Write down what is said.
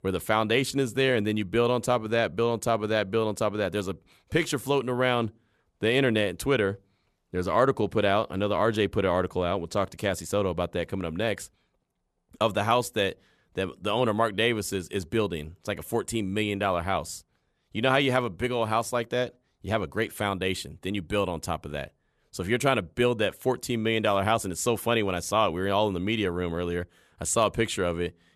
where the foundation is there, and then you build on top of that, build on top of that, build on top of that. There's a picture floating around. The internet and Twitter, there's an article put out. Another RJ put an article out. We'll talk to Cassie Soto about that coming up next. Of the house that, that the owner, Mark Davis, is, is building. It's like a $14 million house. You know how you have a big old house like that? You have a great foundation. Then you build on top of that. So if you're trying to build that $14 million house, and it's so funny when I saw it, we were all in the media room earlier. I saw a picture of it